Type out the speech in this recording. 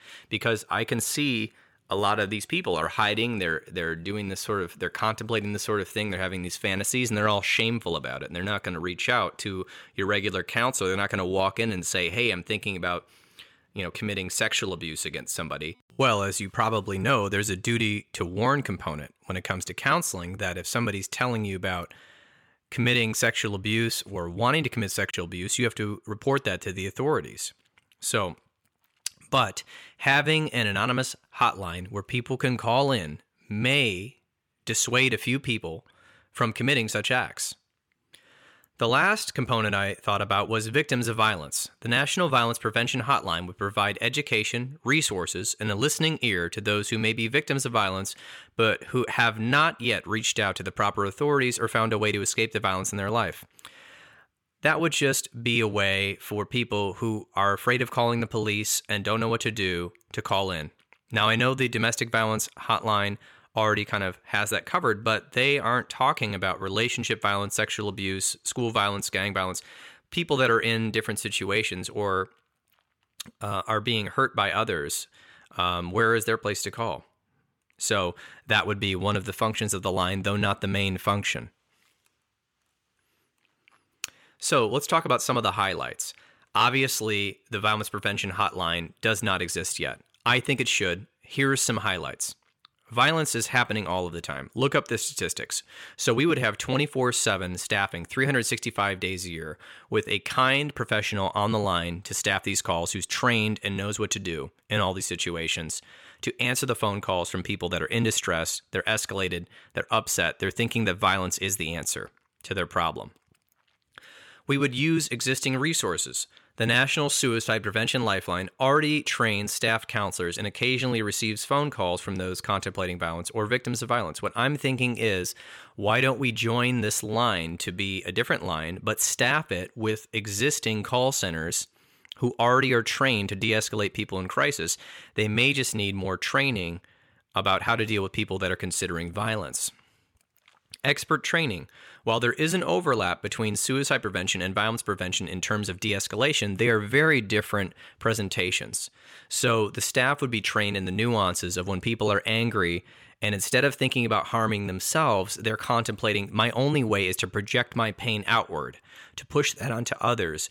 because I can see. A lot of these people are hiding, they're they're doing this sort of they're contemplating this sort of thing, they're having these fantasies, and they're all shameful about it, and they're not gonna reach out to your regular counselor, they're not gonna walk in and say, Hey, I'm thinking about you know, committing sexual abuse against somebody. Well, as you probably know, there's a duty to warn component when it comes to counseling that if somebody's telling you about committing sexual abuse or wanting to commit sexual abuse, you have to report that to the authorities. So but having an anonymous hotline where people can call in may dissuade a few people from committing such acts. The last component I thought about was victims of violence. The National Violence Prevention Hotline would provide education, resources, and a listening ear to those who may be victims of violence but who have not yet reached out to the proper authorities or found a way to escape the violence in their life. That would just be a way for people who are afraid of calling the police and don't know what to do to call in. Now, I know the domestic violence hotline already kind of has that covered, but they aren't talking about relationship violence, sexual abuse, school violence, gang violence. People that are in different situations or uh, are being hurt by others, um, where is their place to call? So that would be one of the functions of the line, though not the main function. So let's talk about some of the highlights. Obviously, the violence prevention hotline does not exist yet. I think it should. Here's some highlights violence is happening all of the time. Look up the statistics. So, we would have 24 7 staffing, 365 days a year, with a kind professional on the line to staff these calls who's trained and knows what to do in all these situations to answer the phone calls from people that are in distress, they're escalated, they're upset, they're thinking that violence is the answer to their problem. We would use existing resources. The National Suicide Prevention Lifeline already trains staff counselors and occasionally receives phone calls from those contemplating violence or victims of violence. What I'm thinking is, why don't we join this line to be a different line, but staff it with existing call centers who already are trained to de escalate people in crisis? They may just need more training about how to deal with people that are considering violence. Expert training. While there is an overlap between suicide prevention and violence prevention in terms of de escalation, they are very different presentations. So the staff would be trained in the nuances of when people are angry and instead of thinking about harming themselves, they're contemplating, my only way is to project my pain outward, to push that onto others